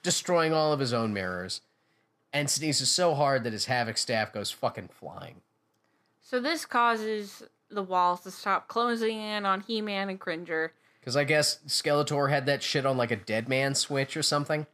destroying all of his own mirrors. And sneezes so hard that his havoc staff goes fucking flying. So this causes the walls to stop closing in on He Man and Cringer. Cause I guess Skeletor had that shit on like a dead man switch or something.